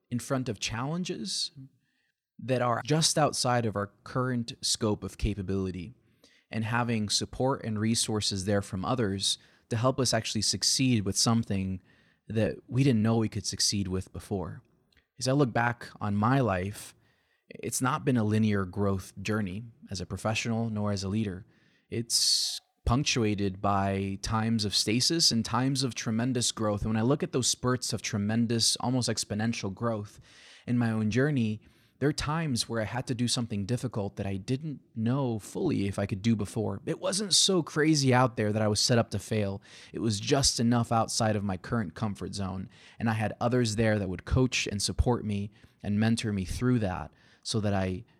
in front of challenges that are just outside of our current scope of capability and having support and resources there from others to help us actually succeed with something that we didn't know we could succeed with before. As I look back on my life, it's not been a linear growth journey as a professional nor as a leader. It's Punctuated by times of stasis and times of tremendous growth. And when I look at those spurts of tremendous, almost exponential growth in my own journey, there are times where I had to do something difficult that I didn't know fully if I could do before. It wasn't so crazy out there that I was set up to fail, it was just enough outside of my current comfort zone. And I had others there that would coach and support me and mentor me through that so that I